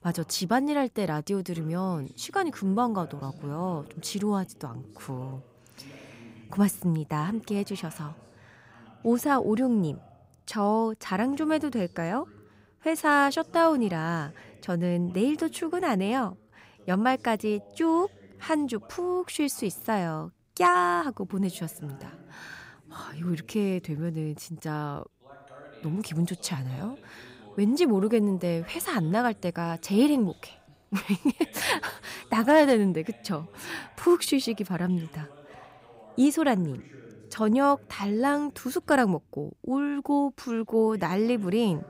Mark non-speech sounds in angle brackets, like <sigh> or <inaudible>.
맞아. 집안일 할때 라디오 들으면 시간이 금방 가더라고요. 좀 지루하지도 않고. 고맙습니다. 함께 해주셔서. 5456님. 저 자랑 좀 해도 될까요? 회사 셧다운이라 저는 내일도 출근 안 해요. 연말까지 쭉한주푹쉴수 있어요. 꺄 하고 보내주셨습니다. 와, 이거 이렇게 되면은 진짜 너무 기분 좋지 않아요? 왠지 모르겠는데 회사 안 나갈 때가 제일 행복해. <laughs> 나가야 되는데 그쵸? 푹 쉬시기 바랍니다. 이소라님 저녁 달랑 두 숟가락 먹고 울고 불고 난리 부린